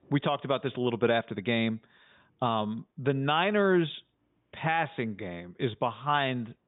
We talked about this a little bit after the game. Um, the Niners passing game is behind